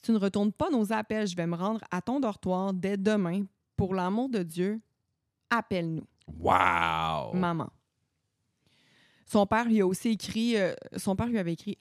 tu ne retournes pas nos appels, je vais me rendre à ton dortoir dès demain. Pour l'amour de Dieu, appelle-nous. Wow. Maman. Son père, lui a aussi écrit. Euh, son père lui avait écrit